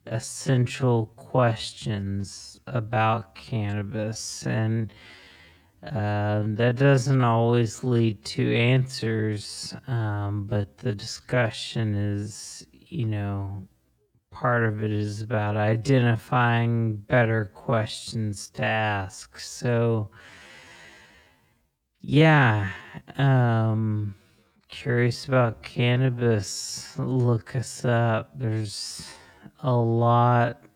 essential questions about cannabis, and uh, that doesn't always lead to answers, um, but the discussion is you know. Part of it is about identifying better questions to ask. So, yeah, um, curious about cannabis, look us up. There's a lot,